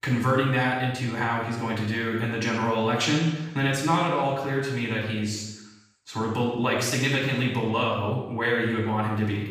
converting that into how he's going to do in the general election, then it's not at all clear to me that he's sort of be- like significantly below where you would want him to be.